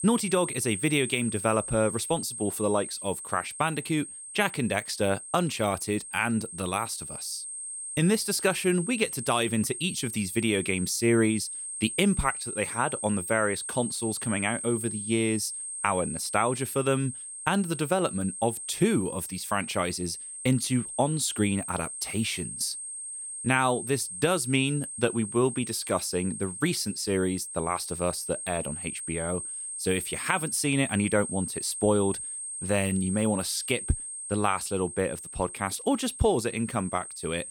Naughty Dog is a video game developer responsible for the likes of Crash Bandicoot, Jack and Dexter, Uncharted and The Last of Us. In this discussion, we get to dive into each of these video game series, the impact that they had on the various consoles coming out over the years, our nostalgia for them, and the development of two of these franchises into on-screen adaptations. Now, this does mean that we will be discussing the recent series The Last of Us that aired on HBO. So, if you haven't seen it and you don't want it spoiled, then you may want to skip the last little bit of the podcast or just pause it and come back to it